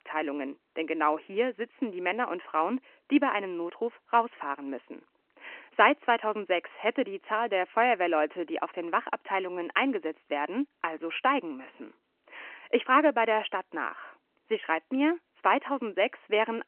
denn genau hier sitzen die Männer und Frauen, die bei einem Notruf rausfahren müssen. Seit 2006 hätte die Zahl der Feuerwehrleute, die auf den Wachabteilungen eingesetzt werden, also steigen müssen. Ich frage bei der Stadt nach. Sie schreibt mir, 2006 wären